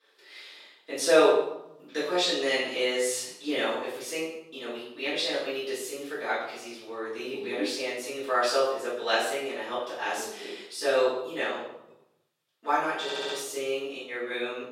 And so the question then is, you know, if we sing, you know, we we understand that we need to sing for God because he's worthy, mm-hmm. we understand singing for ourselves is a blessing and a help to us. Mm-hmm. So, you know, why not just sing in your room